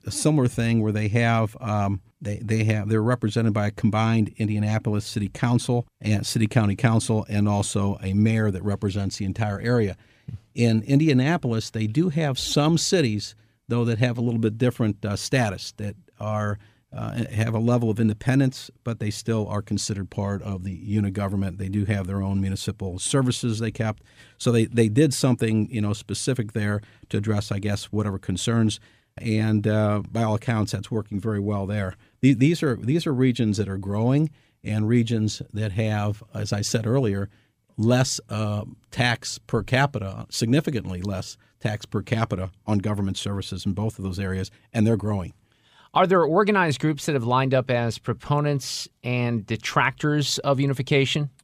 a similar thing where they have um, they they have they're represented by a combined Indianapolis City Council and City County Council, and also a mayor that represents the entire area. In Indianapolis, they do have some cities though that have a little bit different uh, status that are. Uh, have a level of independence but they still are considered part of the unit government they do have their own municipal services they kept so they, they did something you know specific there to address i guess whatever concerns and uh, by all accounts that's working very well there the, these are these are regions that are growing and regions that have as i said earlier less uh, tax per capita significantly less tax per capita on government services in both of those areas and they're growing are there organized groups that have lined up as proponents and detractors of unification?